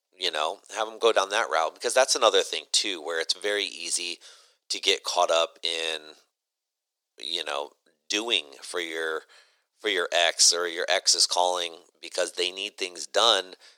you know have them go down that route because that's another thing too where it's very easy to get caught up in you know doing for your for your ex or your ex is calling because they need things done